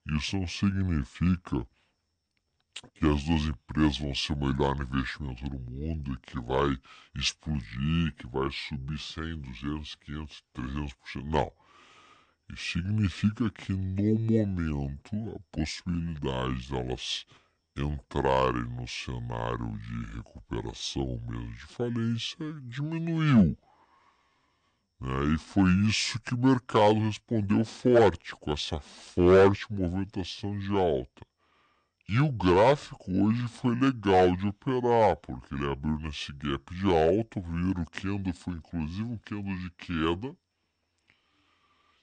isso não significa que as duas empresas vão ser o melhor investimento do mundo e que vai explodir, que vai subir 100%, 200%, 500%, 300%. Não. Isso significa que, no momento, a possibilidade delas de entrarem no cenário de recuperação mesmo de falência diminuiu. E foi isso que o mercado respondeu forte, com essa forte movimentação de alta. E o gráfico hoje foi legal de operar, porque ele abriu nesse gap de alta. O primeiro candle foi inclusive um candle de queda.